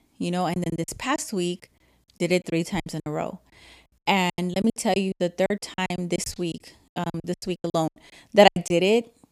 you know, and then this past week did it three times in a row. And let me tell you, the third time this week, um, this week alone, that I did it,